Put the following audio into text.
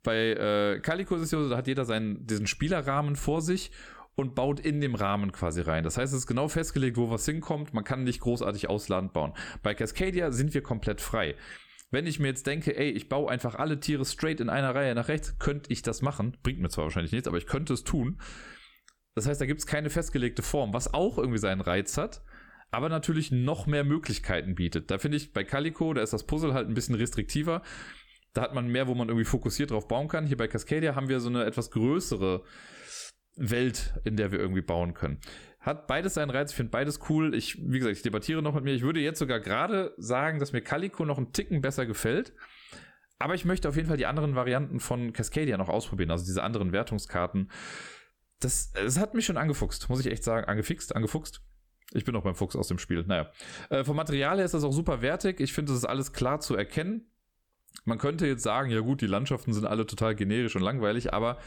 bei äh, Calico ist, da hat jeder seinen, diesen Spielerrahmen vor sich und baut in dem Rahmen quasi rein. Das heißt, es ist genau festgelegt, wo was hinkommt. Man kann nicht großartig ausladend bauen. Bei Cascadia sind wir komplett frei. Wenn ich mir jetzt denke, ey, ich baue einfach alle Tiere straight in einer Reihe nach rechts, könnte ich das machen. Bringt mir zwar wahrscheinlich nichts, aber ich könnte es tun. Das heißt, da gibt es keine festgelegte Form, was auch irgendwie seinen Reiz hat, aber natürlich noch mehr Möglichkeiten bietet. Da finde ich bei Calico, da ist das Puzzle halt ein bisschen restriktiver. Da hat man mehr, wo man irgendwie fokussiert drauf bauen kann. Hier bei Cascadia haben wir so eine etwas größere Welt, in der wir irgendwie bauen können. Hat beides seinen Reiz, ich finde beides cool. Ich, wie gesagt, ich debattiere noch mit mir. Ich würde jetzt sogar gerade sagen, dass mir Calico noch ein Ticken besser gefällt. Aber ich möchte auf jeden Fall die anderen Varianten von Cascadia noch ausprobieren. Also diese anderen Wertungskarten. Das, das hat mich schon angefuchst, muss ich echt sagen. Angefixt, Angefuchst? Ich bin noch beim Fuchs aus dem Spiel. Naja. Äh, vom Material her ist das auch super wertig. Ich finde, das ist alles klar zu erkennen. Man könnte jetzt sagen, ja gut, die Landschaften sind alle total generisch und langweilig, aber